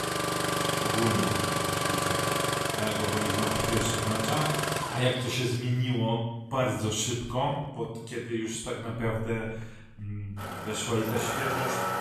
Ogólnie mówię, jako kibice, tak? Reagowaliśmy po pierwszych meczach, a jak to się zmieniło bardzo szybko, pod, kiedy już tak naprawdę. Mm, Weszła i ta świeżość,